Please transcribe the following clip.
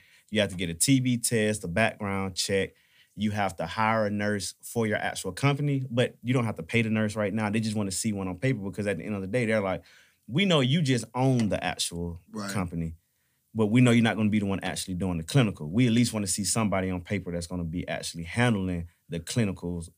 you have to get a tb test a background check you have to hire a nurse for your actual company but you don't have to pay the nurse right now they just want to see one on paper because at the end of the day they're like we know you just own the actual right. company but we know you're not going to be the one actually doing the clinical we at least want to see somebody on paper that's going to be actually handling the clinicals